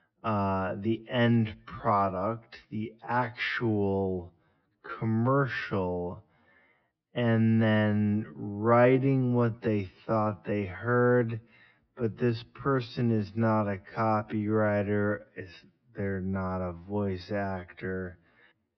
the end product, the actual commercial, and then writing what they thought they heard. But this person is not a copywriter; it's, they're not a voice actor.